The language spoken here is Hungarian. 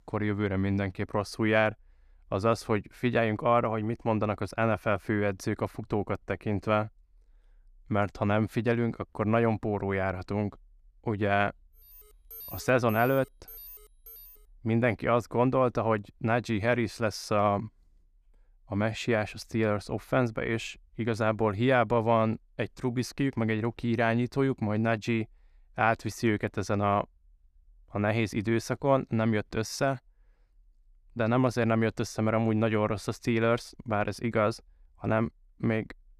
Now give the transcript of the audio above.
jövőre mindenképp rosszul jár, az az, hogy figyeljünk arra, hogy mit mondanak az NFL főedzők a futókat tekintve, mert ha nem figyelünk, akkor nagyon póró járhatunk. Ugye a szezon előtt mindenki azt gondolta, hogy Najee Harris lesz a, a Messiás a Steelers offensebe be és igazából hiába van egy trubisky meg egy Ruki irányítójuk, majd Nagy átviszi őket ezen a, a, nehéz időszakon, nem jött össze. De nem azért nem jött össze, mert amúgy nagyon rossz a Steelers, bár ez igaz, hanem még